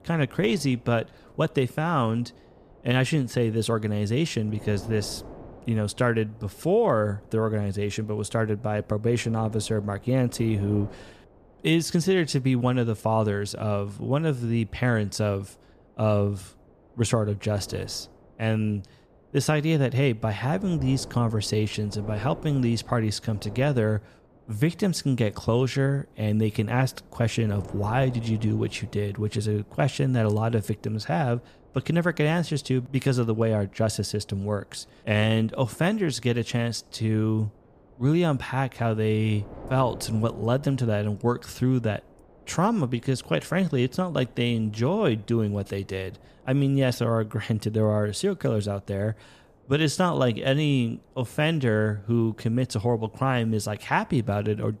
kind of crazy, but what they found and I shouldn't say this organization because this, you know, started before the organization, but was started by probation officer Mark Yancey, who is considered to be one of the fathers of one of the parents of of restorative justice. And this idea that, hey, by having these conversations and by helping these parties come together. Victims can get closure, and they can ask the question of why did you do what you did, which is a question that a lot of victims have, but can never get answers to because of the way our justice system works. And offenders get a chance to really unpack how they felt and what led them to that, and work through that trauma. Because quite frankly, it's not like they enjoyed doing what they did. I mean, yes, there are granted there are serial killers out there. But it's not like any offender who commits a horrible crime is like happy about it or